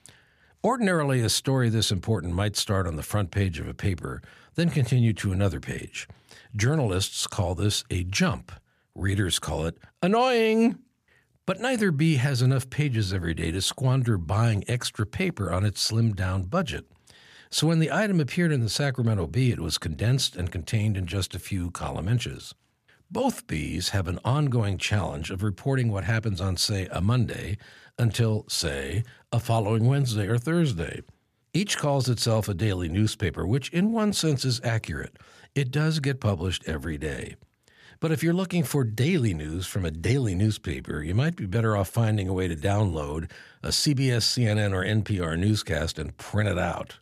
Ordinarily, a story this important might start on the front page of a paper, then continue to another page. Journalists call this a jump. Readers call it annoying. But neither bee has enough pages every day to squander buying extra paper on its slimmed down budget. So when the item appeared in the Sacramento Bee, it was condensed and contained in just a few column inches. Both bees have an ongoing challenge of reporting what happens on, say, a Monday until, say, a following Wednesday or Thursday. Each calls itself a daily newspaper, which in one sense is accurate. It does get published every day. But if you're looking for daily news from a daily newspaper, you might be better off finding a way to download a CBS, CNN, or NPR newscast and print it out.